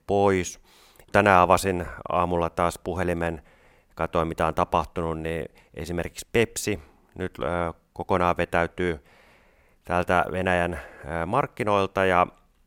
pois. Tänään avasin aamulla taas puhelimen, katsoin mitä on tapahtunut, niin esimerkiksi Pepsi nyt kokonaan vetäytyy täältä Venäjän markkinoilta. Ja